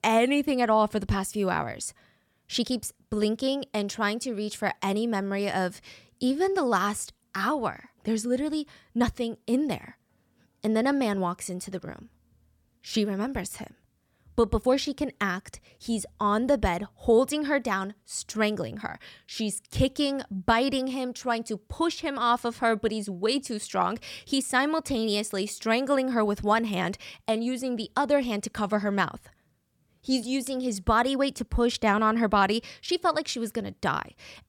anything at all for the past few hours she keeps blinking and trying to reach for any memory of even the last hour there's literally nothing in there and then a man walks into the room she remembers him. But before she can act, he's on the bed holding her down, strangling her. She's kicking, biting him, trying to push him off of her, but he's way too strong. He's simultaneously strangling her with one hand and using the other hand to cover her mouth. He's using his body weight to push down on her body. She felt like she was going to die.